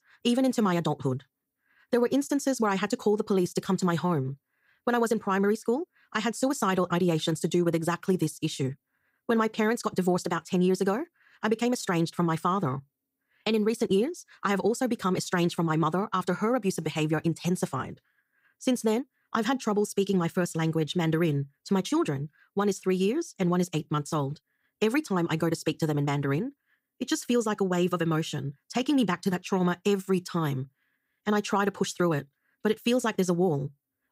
even into my adulthood. There were instances where I had to call the police to come to my home when I was in primary school. I had suicidal ideations to do with exactly this issue. When my parents got divorced about 10 years ago, I became estranged from my father. And in recent years, I have also become estranged from my mother after her abusive behavior intensified. Since then, I've had trouble speaking my first language, Mandarin, to my children. One is 3 years and one is 8 months old. Every time I go to speak to them in Mandarin, it just feels like a wave of emotion, taking me back to that trauma every time. And I try to push through it, but it feels like there's a wall.